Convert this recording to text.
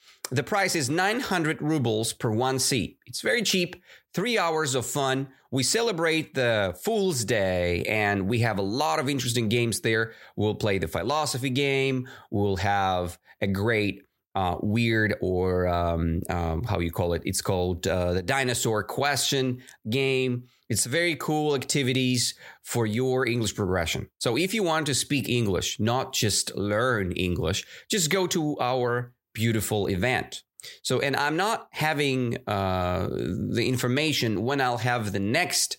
The price is 900 rubles per one seat. It's very cheap. Three hours of fun. We celebrate the fool's day and we have a lot of interesting games there. We'll play the philosophy game. We'll have a great uh, weird, or um, um, how you call it? It's called uh, the dinosaur question game. It's very cool activities for your English progression. So, if you want to speak English, not just learn English, just go to our beautiful event. So, and I'm not having uh, the information when I'll have the next